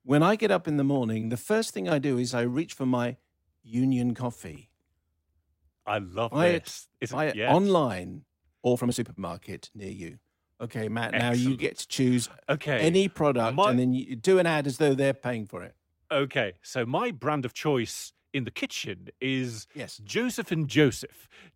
When I get up in the morning, the first thing I do is I reach for my Union Coffee. I love buy this. It, is it, buy it, yes. it online or from a supermarket near you. Okay, Matt, now Excellent. you get to choose okay. any product, my, and then you do an ad as though they're paying for it. Okay, so my brand of choice in the kitchen is yes. Joseph and Joseph.